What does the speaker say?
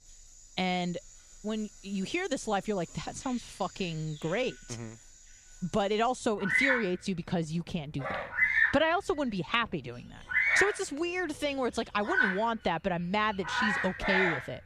and when you hear this life, you're like, that sounds fucking great. Mm-hmm. But it also infuriates you because you can't do that. But I also wouldn't be happy doing that. So it's this weird thing where it's like, I wouldn't want that, but I'm mad that she's okay with it